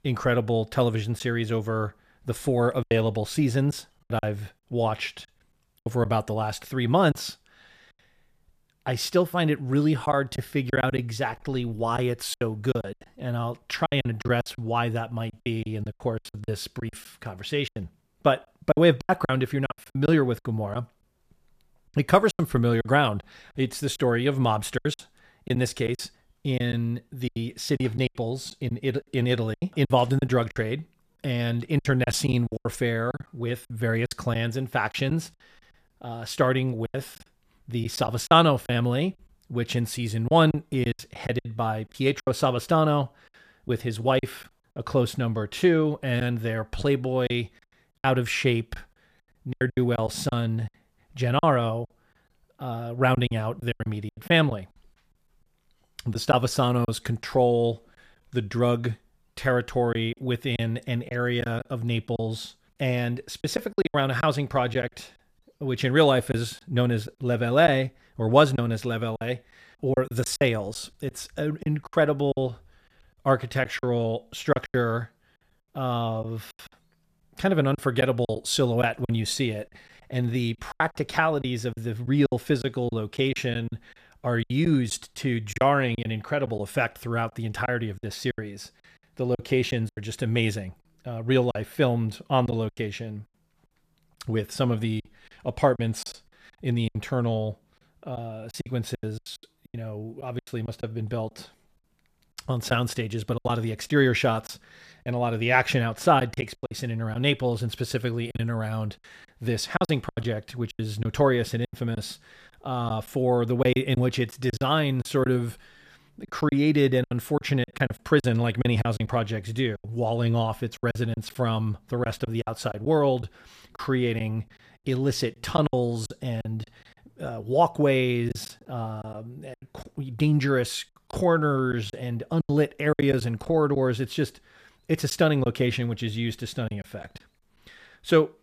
Incredible television series over the four available seasons that I've watched over about the last three months. I still find it really hard to figure out exactly why it's so good. And I'll try and address why that might be in the course of this brief conversation. But by way of background, if you're not familiar with Gomorrah, it covers some familiar ground. It's the story of mobsters, in this case, in the city of Naples in, it- in Italy, involved in the drug trade and internecine warfare with various clans and factions, uh, starting with the Savastano family, which in season one is headed by Pietro Savastano with his wife, a close number two, and their playboy, out of shape, ne'er do well son, Gennaro, uh, rounding out their immediate family the Stavassano's control the drug territory within an area of Naples and specifically around a housing project which in real life is known as Le Valais, or was known as Le Valais, or the Sales it's an incredible architectural structure of kind of an unforgettable silhouette when you see it and the practicalities of the real physical location are used to jarring an incredible effect throughout the entirety of this series. The locations are just amazing. Uh, real life filmed on the location, with some of the apartments in the internal uh, sequences. You know, obviously, must have been built on sound stages. But a lot of the exterior shots and a lot of the action outside takes place in and around Naples, and specifically in and around this housing project, which is notorious and infamous. Uh, for the way in which its design sort of created an unfortunate kind of prison, like many housing projects do, walling off its residents from the rest of the outside world, creating illicit tunnels and uh, walkways um, and dangerous corners and unlit areas and corridors. It's just, it's a stunning location which is used to stunning effect. So,